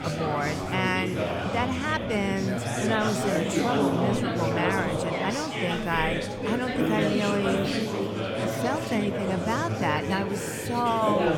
aboard and that happened when I was in a troubled miserable marriage and I don't think I I don't think I really felt anything about that. I was so